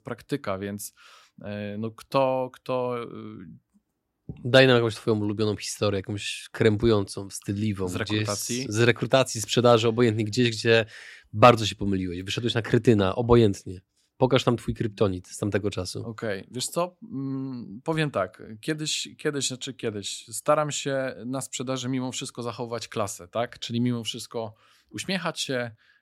praktyka, więc. No, kto, kto. Daj nam jakąś Twoją ulubioną historię, jakąś krępującą, wstydliwą Z rekrutacji. Gdzieś, z rekrutacji, sprzedaży, obojętnie gdzieś, gdzie bardzo się pomyliłeś. Wyszedłeś na krytyna, obojętnie. Pokaż tam Twój kryptonit z tamtego czasu. Okej. Okay. Wiesz co? Powiem tak. Kiedyś, kiedyś, znaczy kiedyś, staram się na sprzedaży mimo wszystko zachować klasę, tak? Czyli mimo wszystko uśmiechać się,